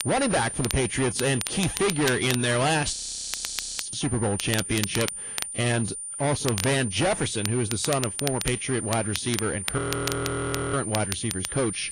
Running back for the Patriots and key figure in their last Super Bowl championship. And also Van Jefferson, who is the son of former Patriot wide receiver and current wide receivers coach